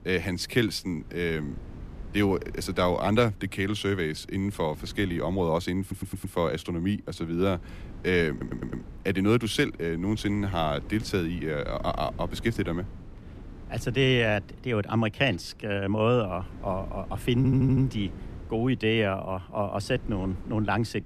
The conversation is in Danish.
Hans Kelsen, øh, det er jo, altså der er jo andre Decadal Surveys inden for forskellige områder, også inden for astronomi osv. Øh, er det noget, du selv øh, nogensinde har deltaget i øh, øh, og beskæftiget dig med? Altså, det er, det er jo et amerikansk øh, måde at og, og, og finde de gode idéer og, og, og sætte nogle, nogle